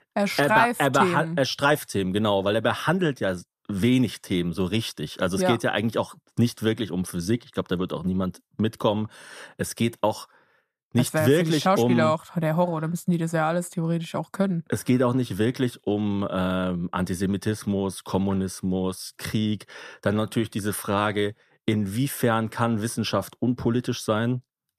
er streift, er, be- er, beha- Themen. er streift Themen genau weil er behandelt ja wenig Themen so richtig also es ja. geht ja eigentlich auch nicht wirklich um Physik. Ich glaube, da wird auch niemand mitkommen. Es geht auch nicht das wirklich die Schauspieler um auch der Horror, da müssen die das ja alles theoretisch auch können. Es geht auch nicht wirklich um äh, Antisemitismus, Kommunismus, Krieg. Dann natürlich diese Frage, inwiefern kann Wissenschaft unpolitisch sein?